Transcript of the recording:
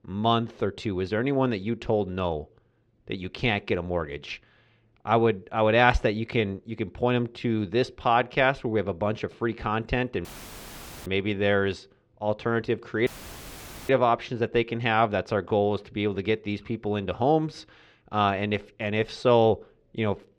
month or two, is there anyone that you told no? That you can't get a mortgage, I would I would ask that you can you can point them to this podcast where we have a bunch of free content and maybe there's alternative creative options that they can have. That's our goal is to be able to get these people into homes, uh, and if and if so, you know